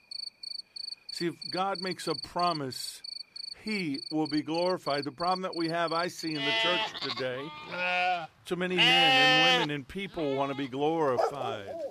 See if God makes a promise, He will be glorified. The problem that we have, I see in the church today, so many men and women and people want to be glorified.